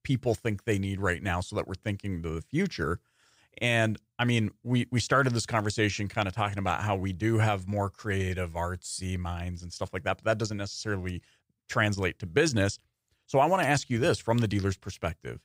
people think they need right now so that we're thinking to the future. And I mean, we we started this conversation kind of talking about how we do have more creative, artsy minds and stuff like that, but that doesn't necessarily translate to business. So I want to ask you this from the dealer's perspective.